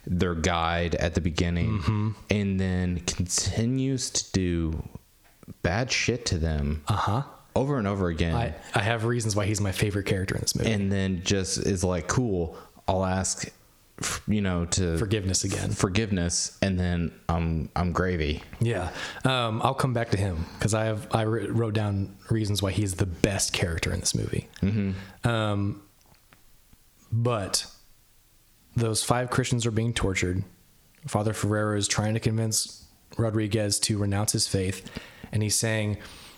their guide at the beginning mm-hmm. and then continues to do bad shit to them uh huh over and over again I I have reasons why he's my favorite character in this movie and then just is like cool. I'll ask, you know, to forgiveness again. Forgiveness, and then I'm I'm gravy. Yeah, um, I'll come back to him because I have I wrote down reasons why he's the best character in this movie. Mm-hmm. Um, but those five Christians are being tortured. Father Ferrero is trying to convince Rodriguez to renounce his faith, and he's saying,